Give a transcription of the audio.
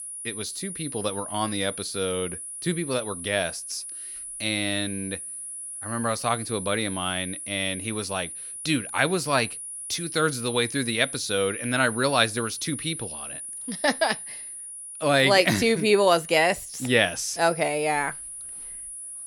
it was two people that were on the episode, two people that were guests, and I remember I was talking to a buddy of mine, and he was like, "Dude, I was like two thirds of the way through the episode, and then I realized there was two people on it, like, like two people as guests." Yes. Okay. Yeah.